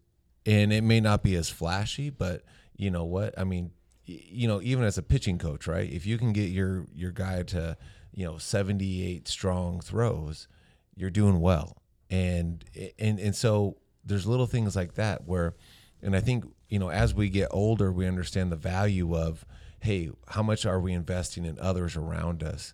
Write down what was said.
and it may not be as flashy but you know what i mean y- you know even as a pitching coach right if you can get your your guy to you know 78 strong throws you're doing well and and and so there's little things like that where and i think you know as we get older we understand the value of hey how much are we investing in others around us